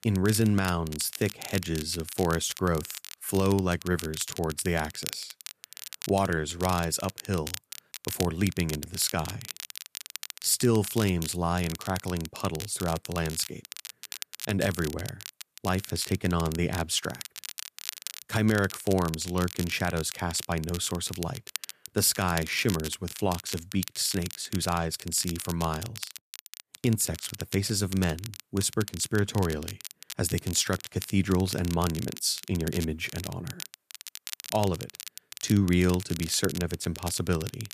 in risen mounds, thick hedges of forest growth flow like rivers towards the axis. waters rise uphill. Before leaping into the sky, still flames lie in crackling puddles throughout the landscape, and everywhere, life has taken on the abstract. Chimeric forms lurk in shadows cast by no source of light. The sky shimmers with flocks of beaked snakes whose eyes can see for miles. Insects with the faces of men whisper conspiratorially as they construct cathedrals and monuments in your image and honor. All of it, too real to be certain of its impossibility.